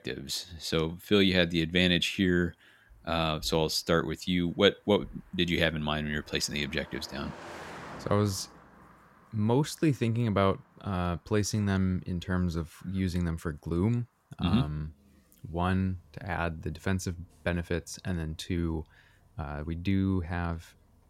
so phil you had the advantage here uh, so i'll start with you what what did you have in mind when you're placing the objectives down so i was mostly thinking about uh, placing them in terms of using them for gloom mm-hmm. um, one to add the defensive benefits and then two uh, we do have